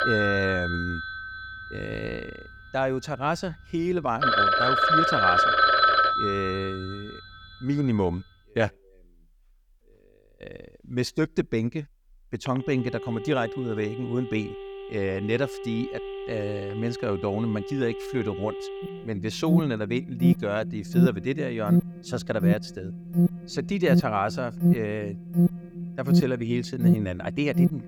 Øh, øh, der er jo terrasser hele vejen rundt. Der er jo fire terrasser. Øh, minimum. Øh, ja. øh, med støbte bænke. Betonbænke, der kommer direkte ud af væggen. Uden ben. Øh, netop fordi, at øh, mennesker er jo dogne. Man gider ikke flytte rundt. Men hvis solen eller vinden lige gør, at det er federe ved det der hjørne så skal der være et sted. Så de der terrasser, øh, der fortæller vi hele tiden til hinanden, det er, det, er den,